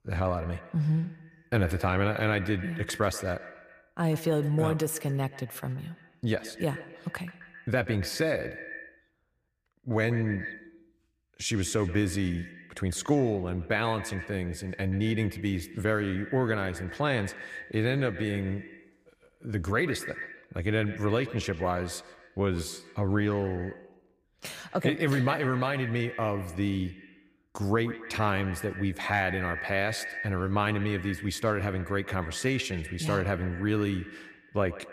the hell out of me mm-hmm. and at the time and i, and I did yeah. express that i feel more um, disconnected from you yes yeah okay that being said when she was so busy between school and balancing things and, and needing to be very organized in plans it ended up being the greatest thing like it in relationship-wise was a real okay it, it, remi- it reminded me of the great times that we've had in our past and it reminded me of these we started having great conversations we started yeah. having really like